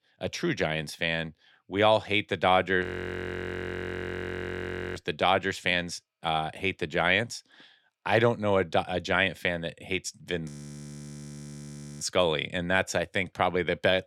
a true giants fan we all hate the dodgers the dodgers fans uh hate the giants I don't know a, a giant fan that hates Vin Scully, and that's I think probably the be-